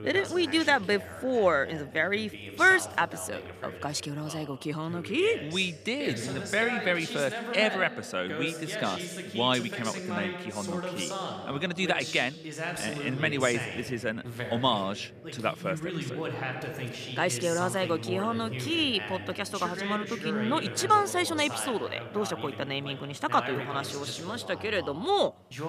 we do that before in the very first episode of Gaeshiraoze go Kihon no ki? We did. In the very, very first ever episode, we discussed why we came up with the name Kihon no Ki. And we're gonna do that again. In many ways, this is an homage to that first episode. ガイシケウロワザ英語基本のキホンノキ、ポッドキャストが始まるときの一番最初のエピソードで、どうしてこういったネーミングにしたかという話をしましたけれども